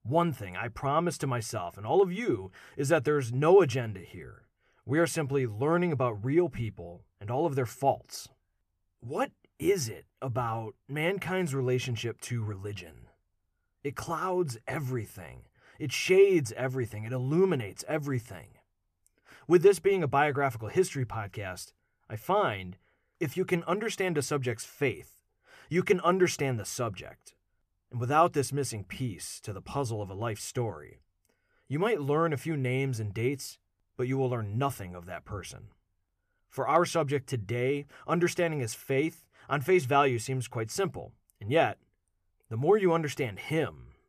One thing I promise to myself and all of you is that there's no agenda here. We are simply learning about real people and all of their faults. What? Is it about mankind's relationship to religion? It clouds everything. It shades everything. It illuminates everything. With this being a biographical history podcast, I find if you can understand a subject's faith, you can understand the subject. And without this missing piece to the puzzle of a life story, you might learn a few names and dates, but you will learn nothing of that person. For our subject today, understanding his faith on face value seems quite simple. And yet, the more you understand him,